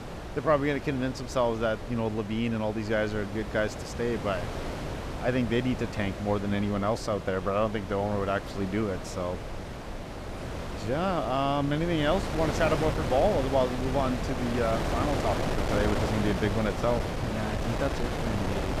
They're probably gonna convince themselves that you know Levine and all these guys are good guys to stay, but I think they need to tank more than anyone else out there, yeah. but I don't think the owner would actually do it. So yeah. Um anything else wanna chat about for ball? Otherwise we'll move on to the uh, final topic for today, which is gonna be a big one itself. Yeah, I think that's it for NBA.